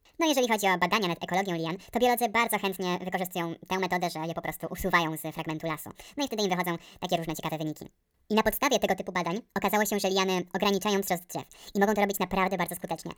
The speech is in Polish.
No, jeżeli chodzi o badania nad ekologią lian, to biolodzy bardzo chętnie wykorzystują tę metodę, że je po prostu usuwają z fragmentu lasu. No i wtedy im wychodzą takie różne ciekawe wyniki. I na podstawie tego typu badań okazało się, że liany ograniczają wzrost drzew i mogą to robić naprawdę bardzo skutecznie,